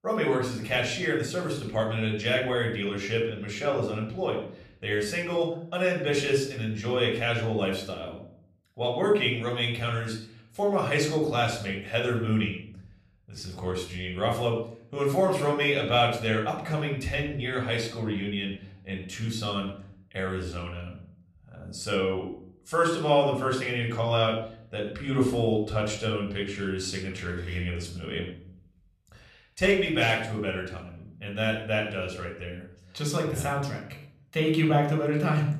Romy works as a cashier in the service department at a Jaguar dealership, and Michelle is unemployed. They are single, unambitious, and enjoy a casual lifestyle. While working, Romy encounters former high school classmate Heather Mooney. This is, of course, Julian Garofalo. Who informs Romy about their upcoming ten-year high school reunion in Tucson, Arizona? Uh, so, first of all, the first thing I need to call out that beautiful Touchstone Pictures signature at the beginning of this movie. Take me back to a better time, and that that does right there. Just like the uh, soundtrack, take you back to a better time.